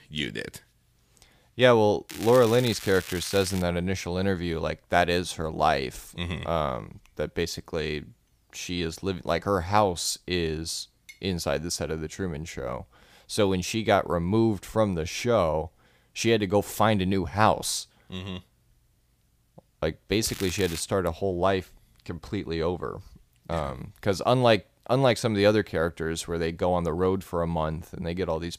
unit. Yeah, well, Laura Linney's character says in that initial interview, like, that is her life. Mm-hmm. Um, that basically she is living, like, her house is inside the set of the Truman show. So when she got removed from the show, she had to go find a new house. Mm hmm. Like basically, she had to start a whole life completely over, Um, because unlike unlike some of the other characters, where they go on the road for a month and they get all these